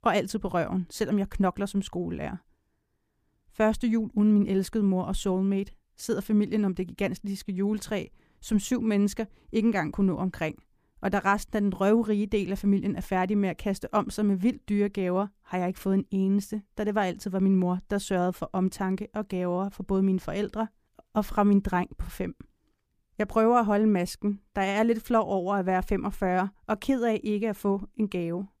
og altid på røven, selvom jeg knokler som skolelærer. Første jul uden min elskede mor og soulmate sidder familien om det gigantiske juletræ, som syv mennesker ikke engang kunne nå omkring. Og da resten af den røverige del af familien er færdig med at kaste om sig med vildt dyre gaver, har jeg ikke fået en eneste, da det var altid var min mor, der sørgede for omtanke og gaver for både mine forældre og fra min dreng på fem. Jeg prøver at holde masken, der er lidt flov over at være 45 og ked af ikke at få en gave.